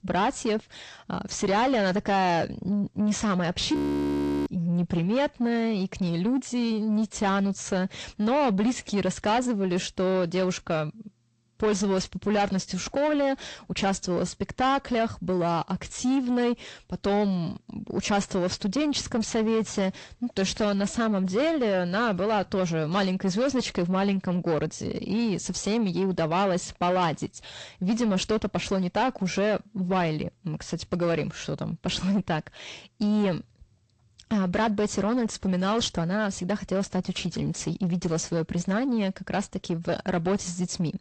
братьев. В сериале она такая не самая общительная, неприметная, и к ней люди не тянутся. Но близкие рассказывали, что девушка пользовалась популярностью в школе, участвовала в спектаклях, была активной, потом участвовала в студенческом совете. Ну, то есть, что на самом деле, она была тоже маленькой звездочкой в маленьком городе, и со всеми ей удавалось поладить. Видимо, что-то пошло не так уже в Вайле. Мы, кстати, поговорим, что там пошло не так. И Брат Бетти Рональд вспоминал, что она всегда хотела стать учительницей и видела свое признание как раз-таки в работе с детьми.